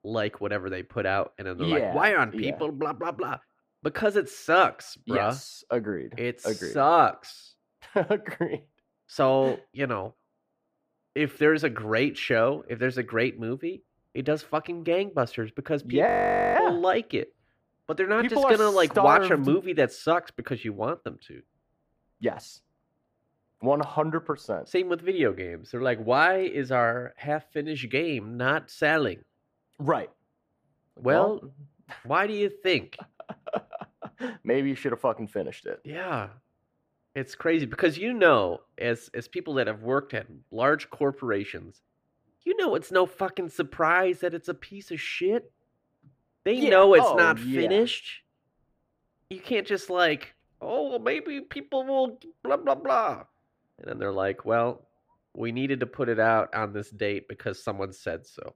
like whatever they put out, and then they're yeah. like, "Why aren't people yeah. blah blah blah?" Because it sucks, bruh. yes, agreed. It agreed. sucks, agreed. So you know, if there's a great show, if there's a great movie, it does fucking gangbusters because people yeah. like it. But they're not people just gonna like starved. watch a movie that sucks because you want them to. Yes. One hundred percent. Same with video games. They're like, why is our half finished game not selling? Right. Well, well why do you think? Maybe you should have fucking finished it. Yeah. It's crazy because you know, as, as people that have worked at large corporations, you know it's no fucking surprise that it's a piece of shit. They yeah. know it's oh, not finished. Yeah. You can't just, like, oh, well, maybe people will, blah, blah, blah. And then they're like, well, we needed to put it out on this date because someone said so.